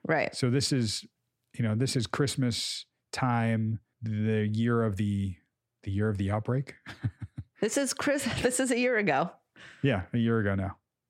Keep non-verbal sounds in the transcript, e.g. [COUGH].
right so this is you know this is christmas time the year of the the year of the outbreak [LAUGHS] this is chris this is a year ago yeah a year ago now